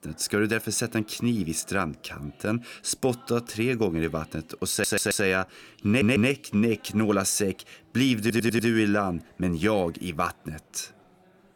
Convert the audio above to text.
ska du därför sätta en kniv i strandkanten, spotta tre gånger i vattnet och säga Näck, Näck, Nålasäck, bliv du i land, men jag i vattnet.